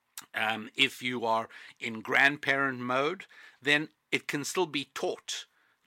Um, if you are in grandparent mode, then it can still be taught